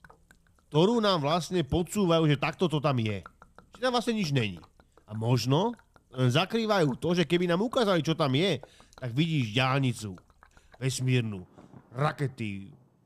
ktorú nám vlastne podsúvajú, že takto to tam je. Či tam vlastne nič není. A možno zakrývajú to, že keby nám ukázali, čo tam je, tak vidíš ďalnicu, vesmírnu, rakety,